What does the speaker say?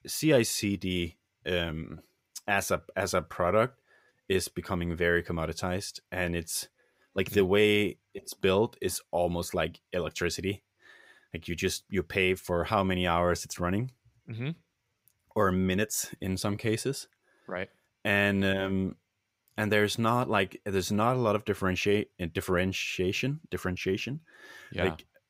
cicd um, as, a, as a product is becoming very commoditized and it's like mm-hmm. the way it's built is almost like electricity like you just you pay for how many hours it's running mm-hmm. or minutes in some cases right and um, and there's not like there's not a lot of differentiate differentiation. Differentiation. Yeah. Like